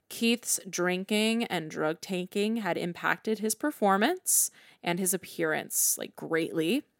Keith's drinking and drug tanking had impacted his performance and his appearance like greatly.